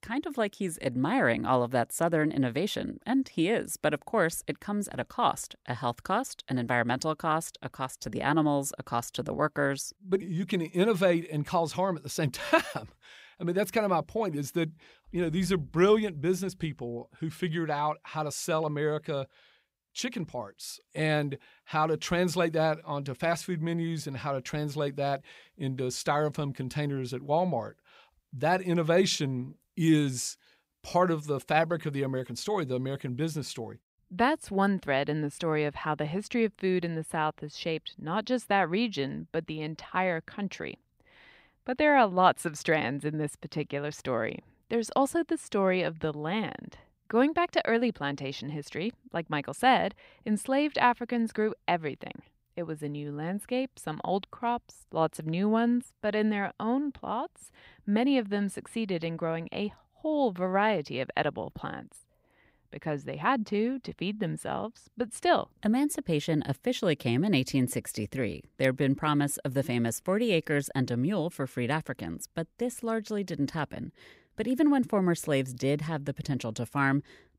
kind of like he's admiring all of that southern innovation and he is but of course it comes at a cost a health cost an environmental cost a cost to the animals a cost to the workers but you can innovate and cause harm at the same time i mean that's kind of my point is that you know these are brilliant business people who figured out how to sell america chicken parts and how to translate that onto fast food menus and how to translate that into styrofoam containers at walmart that innovation is part of the fabric of the American story, the American business story. That's one thread in the story of how the history of food in the South has shaped not just that region, but the entire country. But there are lots of strands in this particular story. There's also the story of the land. Going back to early plantation history, like Michael said, enslaved Africans grew everything. It was a new landscape, some old crops, lots of new ones, but in their own plots, many of them succeeded in growing a whole variety of edible plants. Because they had to, to feed themselves, but still. Emancipation officially came in 1863. There had been promise of the famous 40 acres and a mule for freed Africans, but this largely didn't happen. But even when former slaves did have the potential to farm,